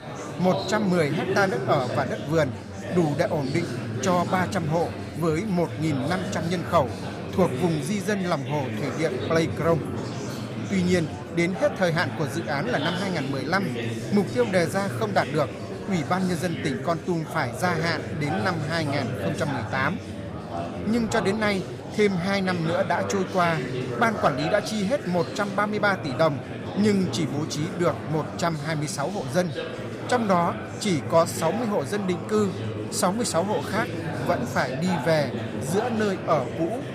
110 ha đất ở và đất vườn đủ để ổn định cho 300 hộ với 1.500 nhân khẩu thuộc vùng di dân lòng hồ thủy điện Pleikrong. Tuy nhiên, đến hết thời hạn của dự án là năm 2015, mục tiêu đề ra không đạt được, Ủy ban Nhân dân tỉnh Con Tum phải gia hạn đến năm 2018. Nhưng cho đến nay, thêm 2 năm nữa đã trôi qua, Ban Quản lý đã chi hết 133 tỷ đồng, nhưng chỉ bố trí được 126 hộ dân. Trong đó, chỉ có 60 hộ dân định cư, 66 hộ khác vẫn phải đi về giữa nơi ở cũ